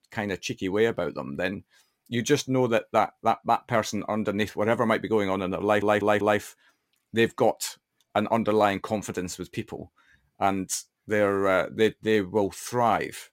kind of cheeky way about them then you just know that that, that that person underneath whatever might be going on in their life, they've got an underlying confidence with people, and they're uh, they they will thrive